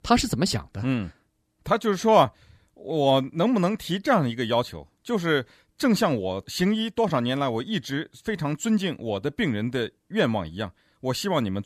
他是怎么想的。嗯，他就是说、啊，我能不能提这样一个要求？就是正像我行医多少年来，我一直非常尊敬我的病人的愿望一样，我希望你们